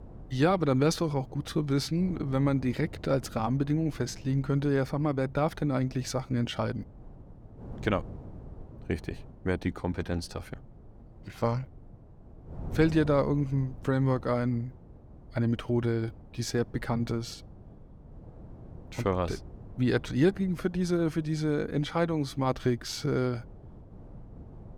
Ja, aber dann wäre doch auch gut zu wissen, wenn man direkt als Rahmenbedingung festlegen könnte. Ja, sag mal, wer darf denn eigentlich Sachen entscheiden? Genau, richtig. Wer hat die Kompetenz dafür? Fall. Fällt dir da irgendein Framework ein, eine Methode, die sehr bekannt ist? Für was? De, wie er, für gegen für diese Entscheidungsmatrix?